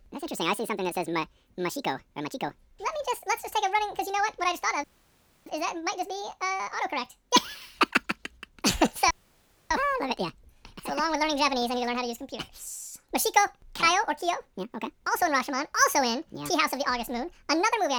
That's interesting. I see something that says ma- Machiko or Machiko. Let me just let's just take a running, because you know what? What I just thought of is that might just be uh correct. Yeah. so i love it yeah so along with learning japanese i need to learn how to use computers mashiko Kaio or kyo yeah okay also in rashomon also in yeah. tea house of the august moon another movie